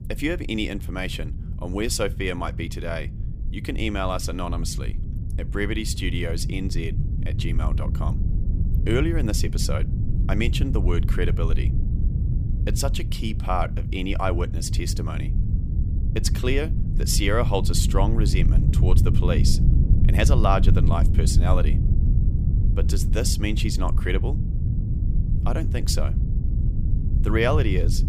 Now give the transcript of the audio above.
If you have any information on where Sophia might be today, you can email us anonymously at brevitystudiosnz at gmail.com. Earlier in this episode, I mentioned the word credibility. It's such a key part of any eyewitness testimony. It's clear that Sierra holds a strong resentment towards the police and has a larger than life personality but does this mean she's not credible i don't think so the reality is